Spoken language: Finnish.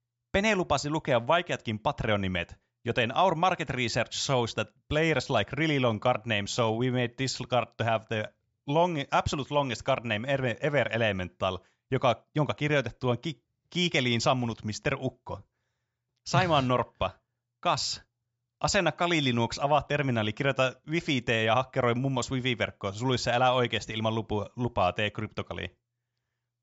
Pene lupasi lukea vaikeatkin patreon joten our market research shows that players like really long card names, so we made this card to have the long, absolute longest card name ever, ever elemental, joka, jonka kirjoitettu on ki- kiikeliin sammunut Mr. Ukko. Saimaan Norppa. Kas. Asenna Linux, avaa terminaali, kirjoita wifi t ja hakkeroi muun muassa wifi verkkoa Suluissa elää oikeasti ilman lupua, lupaa, tee kryptokali.